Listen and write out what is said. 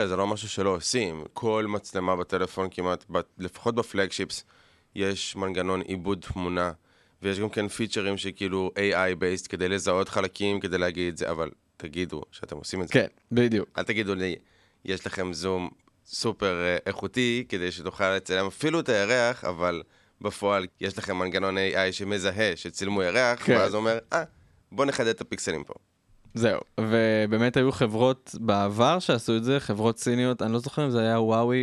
זה לא משהו שלא עושים. כל מצלמה בטלפון כמעט, לפחות בפלגשיפס, יש מנגנון עיבוד תמונה, ויש גם כן פיצ'רים שכאילו AI-Based, כדי לזהות חלקים, כדי להגיד את זה, אבל תגידו שאתם עושים את זה. כן, בדיוק. אל תגידו לי, יש לכם זום סופר איכותי, כדי שתוכל לצלם אפילו את הירח, אבל בפועל יש לכם מנגנון AI שמזהה, שצילמו ירח, ואז הוא אומר, אה, בואו נחדד את הפיקסלים פה. זהו, ובאמת היו חברות בעבר שעשו את זה, חברות סיניות, אני לא זוכר אם זה היה וואוי